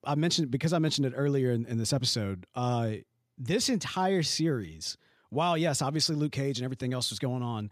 i mentioned because i mentioned it earlier in, in this episode i uh, this entire series while yes obviously Luke Cage and everything else was going on